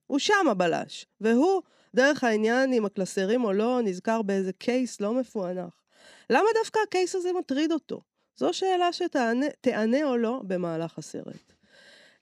הוא שם הבלש. והוא, דרך העניין, אם הקלסרים או לא, נזכר באיזה קייס לא מפואנח. למה דווקא הקייס הזה מטריד אותו? זו שאלה שתענה או לא במהלך הסרט.